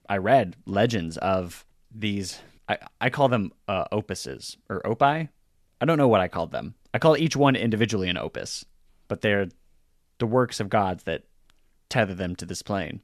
i read legends of these i i call them uh, opuses or opi i don't know what i called them i call each one individually an opus but they're the works of gods that tether them to this plane